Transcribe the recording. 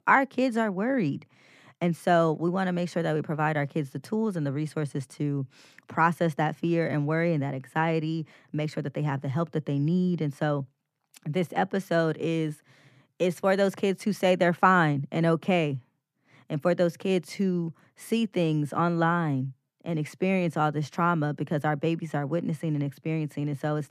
our kids are worried and so we want to make sure that we provide our kids the tools and the resources to process that fear and worry and that anxiety make sure that they have the help that they need and so this episode is is for those kids who say they're fine and okay and for those kids who see things online and experience all this trauma because our babies are witnessing and experiencing it so it's